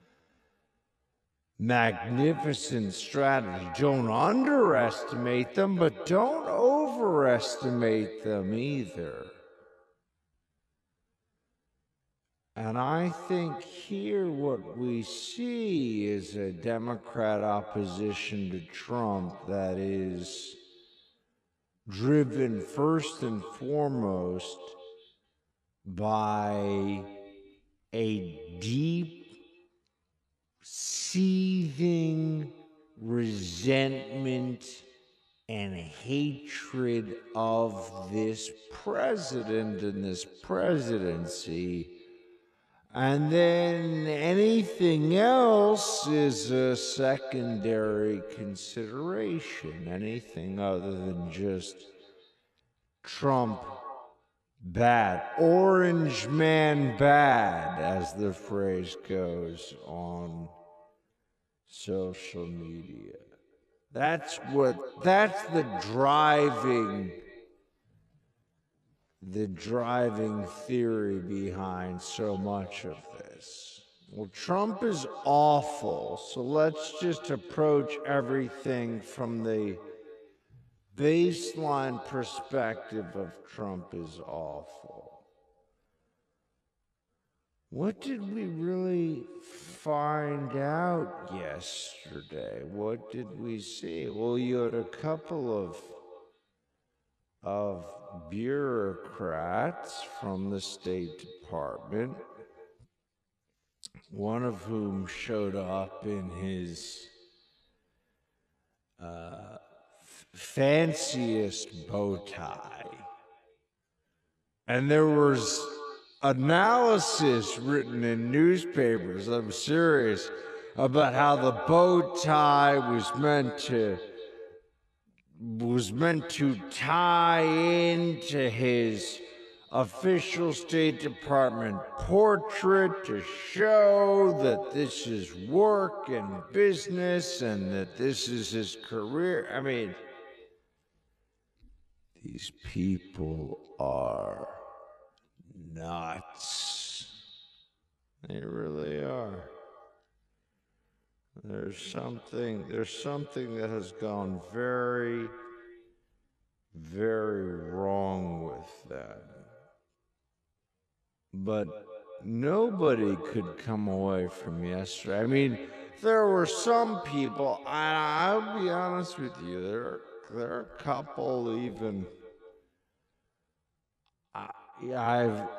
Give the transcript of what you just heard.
magnificent strategy. Don't underestimate them, but don't overestimate them either. And I think here what we see is a Democrat opposition to Trump that is driven first and foremost by a deep seething resentment and hatred of this president and this presidency and then anything else is a secondary consideration anything other than just trump bad orange man bad as the phrase goes on social media that's what that's the driving the driving theory behind so much of this well trump is awful so let's just approach everything from the baseline perspective of trump is awful what did we really find out yesterday what did we see well you had a couple of of bureaucrats from the state department one of whom showed up in his uh, f- fanciest bow tie, and there was analysis written in newspapers. I'm serious about how the bow tie was meant to was meant to tie into his official State Department portrait to show that this is work and business, and that this is his career. I mean, these people are nuts. They really are. There's something. There's something that has gone very, very wrong with them, but. Nobody could come away from yesterday. I mean, there were some people, I, I'll be honest with you, there, there are a couple even. I, I've